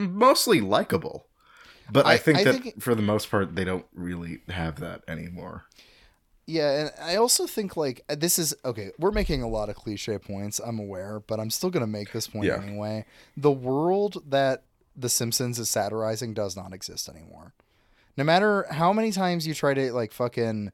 mostly likable. But I, I think I that think, for the most part they don't really have that anymore. Yeah, and I also think like this is okay. We're making a lot of cliche points. I'm aware, but I'm still gonna make this point yeah. anyway. The world that. The Simpsons is satirizing does not exist anymore. No matter how many times you try to like fucking